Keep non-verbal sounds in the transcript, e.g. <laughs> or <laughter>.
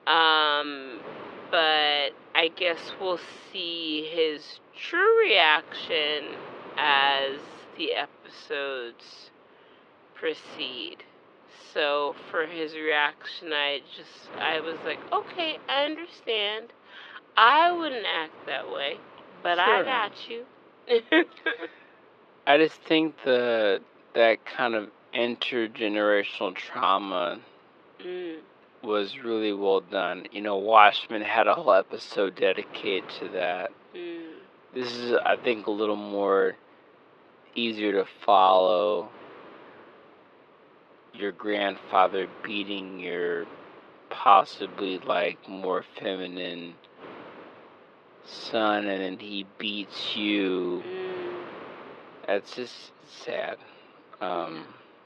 um, but I guess we'll see his true reaction as the episodes proceed. So for his reaction, I just I was like, okay, I understand. I wouldn't act that way, but sure. I got you. <laughs> I just think the that kind of intergenerational trauma mm. was really well done. You know, Watchmen had a whole episode dedicated to that. Mm. This is, I think, a little more easier to follow. Your grandfather beating your possibly like more feminine son and then he beats you. Mm. That's just sad. Um